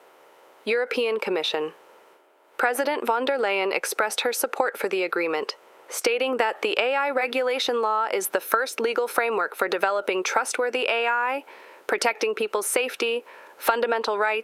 European Commission President von der Leyen expressed her support for the agreement. Stating that the AI regulation law is the first legal framework for developing trustworthy AI, protecting people's safety, fundamental